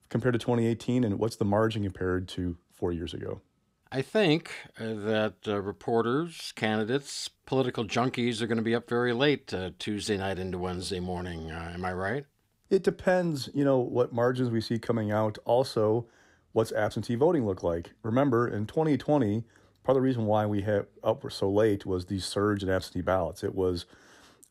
compared to 2018? and what's the margin compared to four years ago? I think that uh, reporters, candidates, political junkies are going to be up very late uh, Tuesday night into Wednesday morning. Uh, am I right? It depends. You know what margins we see coming out. Also, what's absentee voting look like? Remember, in twenty twenty, part of the reason why we had up so late was the surge in absentee ballots. It was